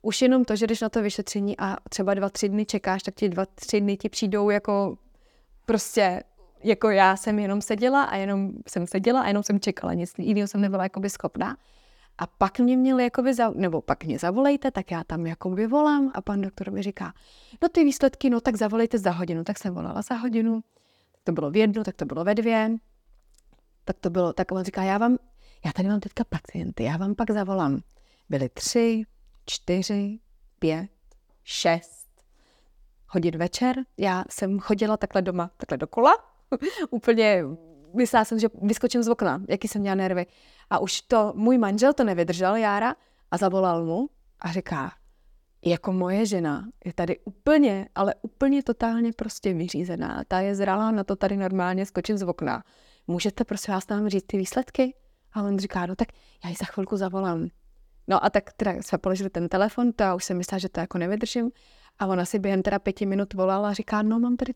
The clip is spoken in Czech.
Už jenom to, že když na to vyšetření a třeba dva, tři dny čekáš, tak ti dva, tři dny ti přijdou jako prostě jako já jsem jenom seděla a jenom jsem seděla a jenom jsem čekala, nic jiný jsem nebyla jakoby schopná. A pak mě měli, nebo pak mě zavolejte, tak já tam jako vyvolám a pan doktor mi říká, no ty výsledky, no tak zavolejte za hodinu, tak jsem volala za hodinu, tak to bylo v jednu, tak to bylo ve dvě, tak to bylo, tak on říká, já vám, já tady mám teďka pacienty, já vám pak zavolám. Byly tři, čtyři, pět, šest hodin večer, já jsem chodila takhle doma, takhle dokola, úplně, myslela jsem, že vyskočím z okna, jaký jsem měla nervy. A už to, můj manžel to nevydržel, Jára, a zavolal mu a říká, jako moje žena je tady úplně, ale úplně totálně prostě vyřízená. Ta je zralá na to tady normálně, skočím z okna. Můžete prosím vás nám říct ty výsledky? A on říká, no tak já ji za chvilku zavolám. No a tak teda jsme položili ten telefon, to já už jsem myslela, že to jako nevydržím. A ona si během teda pěti minut volala a říká, no mám tady